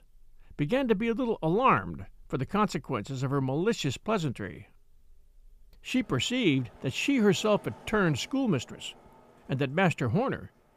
began to be a little alarmed for the consequences of her malicious pleasantry. She perceived that she herself had turned schoolmistress, and that Master Horner,